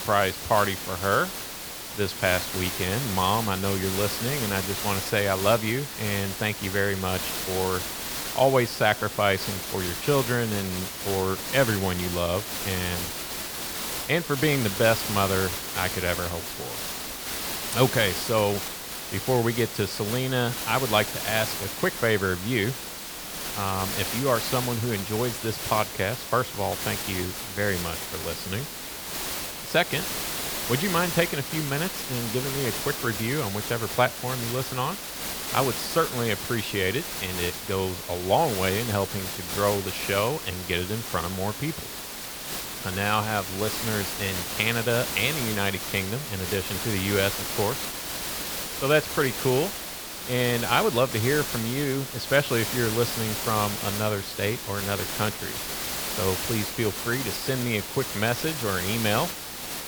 party for her this past weekend. Mom, I know you're listening, and I just want to say I love you and thank you very much for always sacrificing for your children and for everyone you love and, and for being the best mother I could ever hope for. Okay, so before we get to Selena, I would like to ask a quick favor of you. Um, if you are someone who enjoys this podcast, first of all, thank you very much for listening. Second, would you mind taking a few minutes and giving me a quick review on whichever platform you listen on? I would certainly appreciate it, and it goes a long way in helping to grow the show and get it in front of more people. I now have listeners in Canada and the United Kingdom, in addition to the U.S., of course. So that's pretty cool. And I would love to hear from you, especially if you're listening from another state or another country. So please feel free to send me a quick message or an email